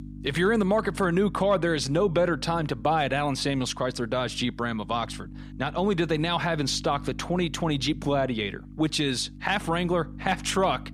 If you're in the market for a new car, there is no better time to buy at Alan Samuels Chrysler Dodge Jeep Ram of Oxford. Not only do they now have in stock the 2020 Jeep Gladiator, which is half Wrangler, half truck,